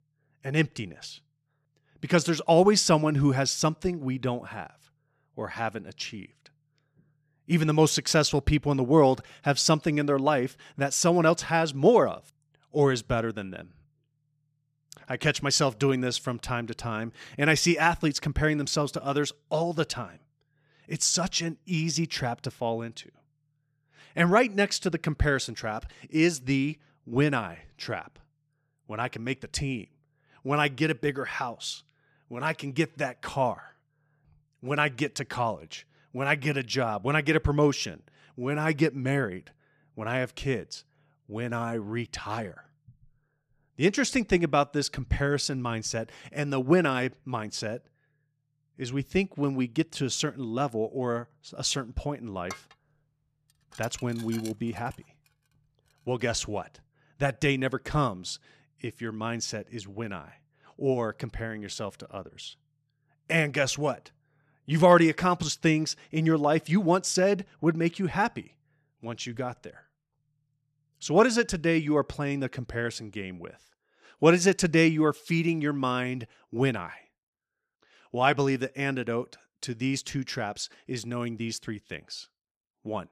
an emptiness, because there's always someone who has something we don't have or haven't achieved. Even the most successful people in the world have something in their life that someone else has more of or is better than them. I catch myself doing this from time to time, and I see athletes comparing themselves to others all the time. It's such an easy trap to fall into. And right next to the comparison trap is the when I trap when I can make the team, when I get a bigger house, when I can get that car, when I get to college. When I get a job, when I get a promotion, when I get married, when I have kids, when I retire. The interesting thing about this comparison mindset and the when I mindset is we think when we get to a certain level or a certain point in life, that's when we will be happy. Well, guess what? That day never comes if your mindset is when I or comparing yourself to others. And guess what? You've already accomplished things in your life you once said would make you happy once you got there. So, what is it today you are playing the comparison game with? What is it today you are feeding your mind when I? Well, I believe the antidote to these two traps is knowing these three things.